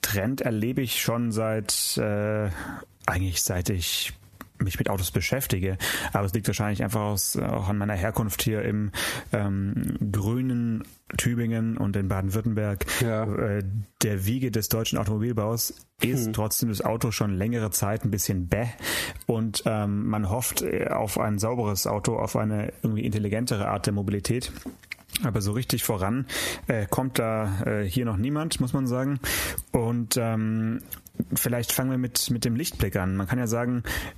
Trend erlebe ich schon seit äh, eigentlich seit ich mich mit Autos beschäftige, aber es liegt wahrscheinlich einfach aus, auch an meiner Herkunft hier im ähm, grünen Tübingen und in Baden-Württemberg, ja. der Wiege des deutschen Automobilbaus, ist hm. trotzdem das Auto schon längere Zeit ein bisschen bäh und ähm, man hofft auf ein sauberes Auto, auf eine irgendwie intelligentere Art der Mobilität. Aber so richtig voran äh, kommt da äh, hier noch niemand, muss man sagen. Und ähm, vielleicht fangen wir mit mit dem Lichtblick an. Man kann ja sagen